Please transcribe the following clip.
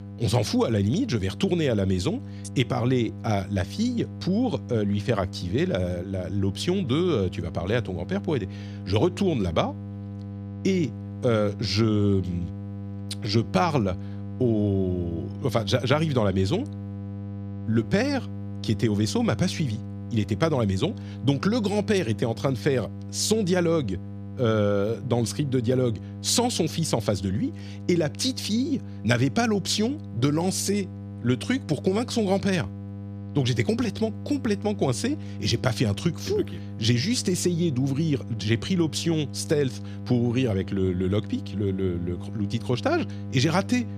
on s'en fout à la limite je vais retourner à la maison et parler à la fille pour euh, lui faire activer la, la, l'option de euh, tu vas parler à ton grand père pour aider je retourne là bas et euh, je je parle au enfin j'arrive dans la maison le père qui était au vaisseau m'a pas suivi il n'était pas dans la maison donc le grand père était en train de faire son dialogue euh, dans le script de dialogue, sans son fils en face de lui, et la petite fille n'avait pas l'option de lancer le truc pour convaincre son grand-père. Donc j'étais complètement, complètement coincé et j'ai pas fait un truc fou. Okay. J'ai juste essayé d'ouvrir, j'ai pris l'option stealth pour ouvrir avec le, le lockpick, le, le, le, le, l'outil de crochetage, et j'ai raté.